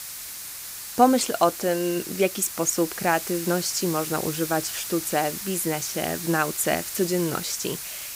Pomyśl o tym, w jaki sposób kreatywności można używać w sztuce, w biznesie, w nauce, w codzienności.